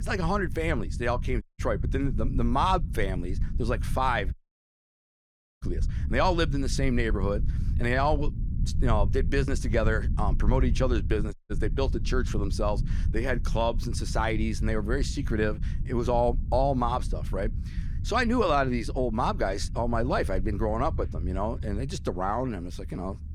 like 100 families they all came to detroit but then the, the, the mob families there's like five nucleus and they all lived in the same neighborhood and they all you know did business together um, promoted each other's businesses they built a church for themselves they had clubs and societies and they were very secretive it was all all mob stuff right so I knew a lot of these old mob guys all my life I'd been growing up with them you know and they just around them it's like you know